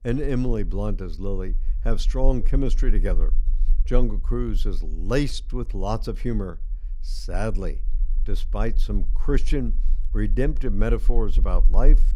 and Emily Blunt as Lily have strong chemistry together. Jungle Cruise is laced with lots of humor. Sadly, despite some Christian redemptive metaphors about life,